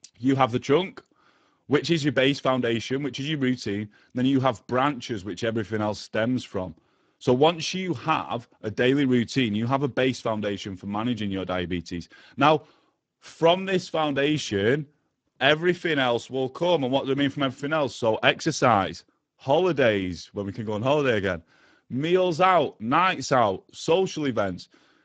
You have the trunk. Which is your base foundation, which is your routine, and then you have branches, which everything else stems from. So, once you have a daily routine, you have a base foundation for managing your diabetes. Now, from this foundation, everything else will come. And what do I mean from everything else? So, exercise, holidays, when we can go on holiday again, meals out, nights out, social events.